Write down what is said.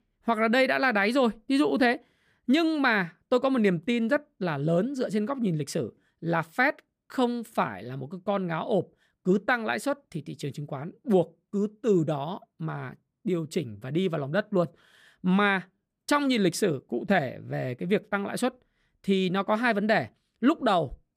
hoặc là đây đã là đáy rồi, ví dụ thế. Nhưng mà tôi có một niềm tin rất là lớn dựa trên góc nhìn lịch sử là Fed không phải là một cái con ngáo ộp cứ tăng lãi suất thì thị trường chứng khoán buộc cứ từ đó mà điều chỉnh và đi vào lòng đất luôn. Mà trong nhìn lịch sử cụ thể về cái việc tăng lãi suất thì nó có hai vấn đề. Lúc đầu